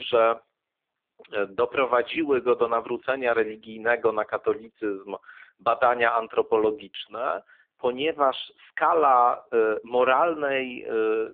że doprowadziły go do nawrócenia religijnego na katolicyzm badania antropologiczne, ponieważ skala moralnej,